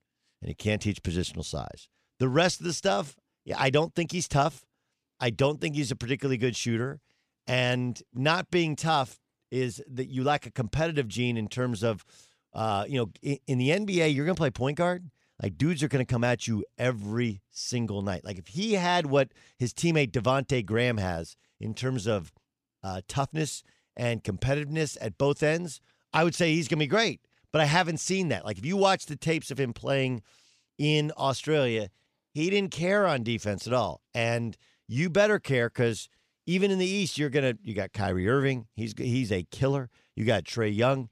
and he can't teach positional size. The rest of the stuff, yeah, I don't think he's tough. I don't think he's a particularly good shooter. And not being tough is that you lack a competitive gene in terms of, uh, you know, in the NBA, you're going to play point guard. Like, dudes are going to come at you every single night. Like, if he had what his teammate Devontae Graham has in terms of uh, toughness and competitiveness at both ends, I would say he's going to be great. But I haven't seen that. Like, if you watch the tapes of him playing in Australia, he didn't care on defense at all. And you better care because. Even in the East, you're going to, you got Kyrie Irving. He's he's a killer. You got Trey Young.